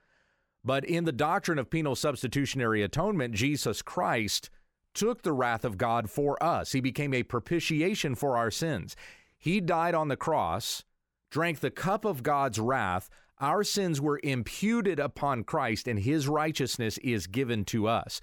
but in the doctrine of penal substitutionary atonement jesus christ took the wrath of god for us he became a propitiation for our sins he died on the cross Drank the cup of God's wrath, our sins were imputed upon Christ, and his righteousness is given to us.